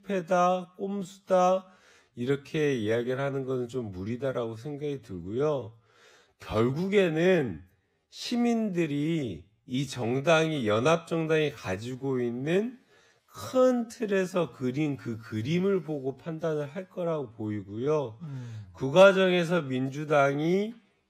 꼼수다 이렇게 이야기를 하는 것은 좀 무리다라고 생각이 들고요. 결국에는 시민들이 이 정당이 연합 정당이 가지고 있는 큰 틀에서 그린 그 그림을 보고 판단을 할 거라고 보이고요. 그 과정에서 민주당이